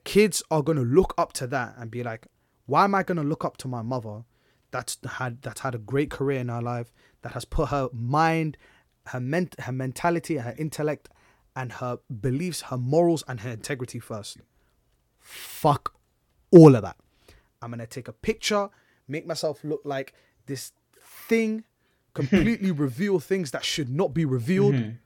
kids are gonna look up to that and be like, Why am I gonna look up to my mother? That's had that had a great career in her life, that has put her mind, her, ment- her mentality, her intellect, and her beliefs, her morals and her integrity first. Fuck all of that. I'm gonna take a picture, make myself look like this thing, completely reveal things that should not be revealed,